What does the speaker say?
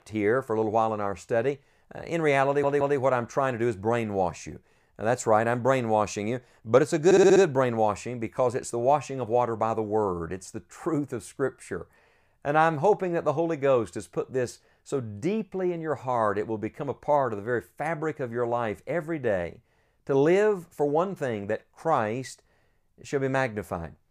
here for a little while in our study. Uh, in reality what I'm trying to do is brainwash you. And that's right, I'm brainwashing you, but it's a good brainwashing because it's the washing of water by the word. It's the truth of scripture. And I'm hoping that the Holy Ghost has put this so deeply in your heart it will become a part of the very fabric of your life every day to live for one thing, that Christ shall be magnified.